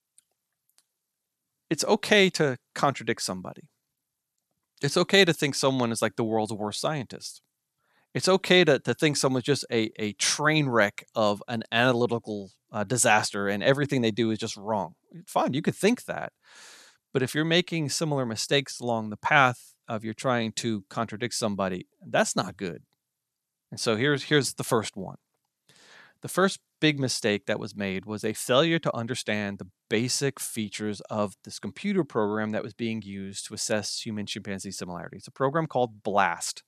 it's okay to contradict somebody it's okay to think someone is like the world's worst scientist it's okay to, to think someone's just a, a train wreck of an analytical uh, disaster and everything they do is just wrong fine you could think that but if you're making similar mistakes along the path of you're trying to contradict somebody that's not good and so here's here's the first one the first big mistake that was made was a failure to understand the basic features of this computer program that was being used to assess human chimpanzee similarities. It's a program called BLAST.